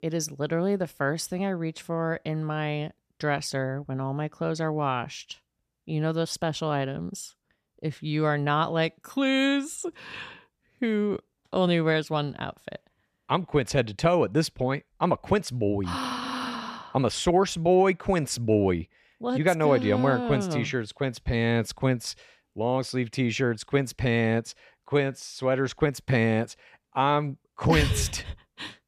It is literally the first thing I reach for in my dresser when all my clothes are washed. You know, those special items. If you are not like Clues, who only wears one outfit, I'm Quince head to toe at this point. I'm a Quince boy. I'm a source boy quince boy. Let's you got no go. idea. I'm wearing quince t-shirts, quince pants, quince long sleeve t-shirts, quince pants, quince sweaters, quince pants. I'm quinced.